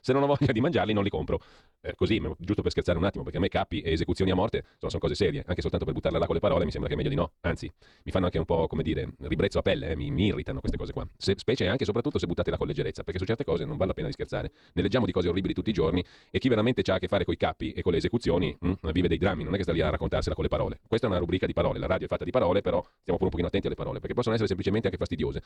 Se non ho voglia di mangiarli, non li compro. Eh, così, giusto per scherzare un attimo, perché a me cappi e esecuzioni a morte insomma, sono cose serie. Anche soltanto per buttarla là con le parole, mi sembra che è meglio di no. Anzi. Mi fanno anche un po' come dire ribrezzo a pelle, eh? mi, mi irritano queste cose qua. Se, specie anche e soprattutto se buttatela con leggerezza, perché su certe cose non vale la pena di scherzare. Ne leggiamo di cose orribili tutti i giorni e chi veramente ha a che fare con i capi e con le esecuzioni, hm, vive dei drammi. Non è che sta lì a raccontarsela con le parole. Questa è una rubrica di parole. La radio è fatta di parole però. Stiamo pure un pochino attenti alle parole, perché possono essere semplicemente anche fastidiose,